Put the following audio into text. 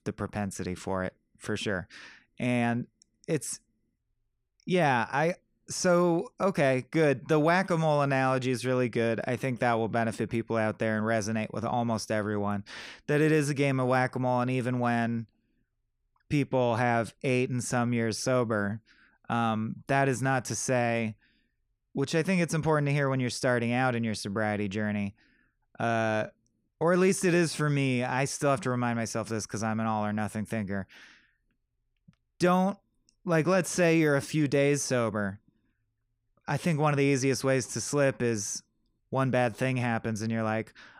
the propensity for it, for sure. And it's yeah, I. So, okay, good. The whack a mole analogy is really good. I think that will benefit people out there and resonate with almost everyone that it is a game of whack a mole. And even when people have eight and some years sober, um, that is not to say, which I think it's important to hear when you're starting out in your sobriety journey, uh, or at least it is for me. I still have to remind myself this because I'm an all or nothing thinker. Don't, like, let's say you're a few days sober. I think one of the easiest ways to slip is one bad thing happens and you're like,